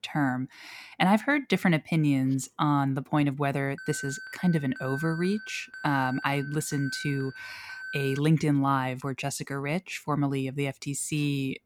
term. And I've heard different opinions on the point of whether this is kind of an overreach. Um, I listened to a LinkedIn Live where Jessica Rich, formerly of the FTC,